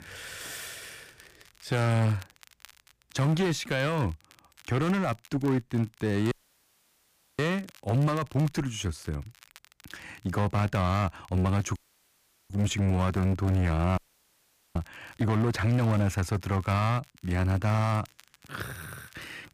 자 정기혜씨가요. 결혼을 앞두고 있던 때에 엄마가 봉투를 주셨어요. 이거 받아 엄마가 조금씩 모아둔 돈이야. 이걸로 장롱 하나 사서 들어가. 미안하다.